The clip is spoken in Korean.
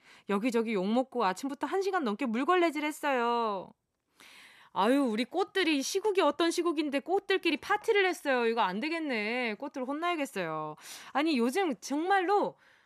여기저기 욕먹고 아침부터 한 시간 넘게 물걸레질 했어요. 아유 우리 꽃들이 시국이 어떤 시국인데 꽃들끼리 파티를 했어요. 이거 안 되겠네. 꽃들 혼나야겠어요. 아니 요즘 정말로.